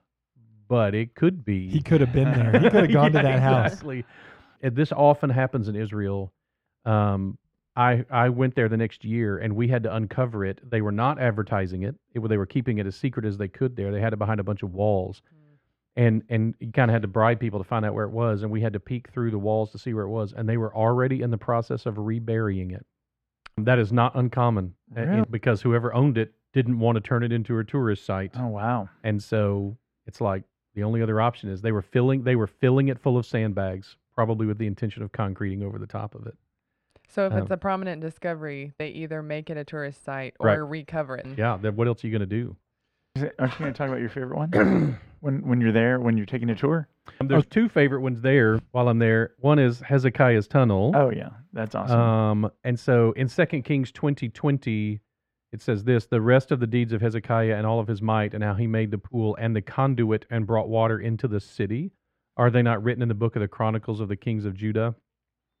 but it could be. He could have been there. He could have gone to that house. This often happens in Israel. I I went there the next year, and we had to uncover it. They were not advertising it. it. They were keeping it as secret as they could. There, they had it behind a bunch of walls. And and you kind of had to bribe people to find out where it was, and we had to peek through the walls to see where it was. And they were already in the process of reburying it. And that is not uncommon really? because whoever owned it didn't want to turn it into a tourist site. Oh wow! And so it's like the only other option is they were filling they were filling it full of sandbags, probably with the intention of concreting over the top of it. So if it's um, a prominent discovery, they either make it a tourist site or right. recover it. Yeah, what else are you going to do? It, aren't you going to talk about your favorite one? When, when you're there, when you're taking a tour, um, there's oh. two favorite ones there. While I'm there, one is Hezekiah's tunnel. Oh yeah, that's awesome. Um, and so in Second Kings twenty twenty, it says this: the rest of the deeds of Hezekiah and all of his might, and how he made the pool and the conduit and brought water into the city, are they not written in the book of the Chronicles of the Kings of Judah?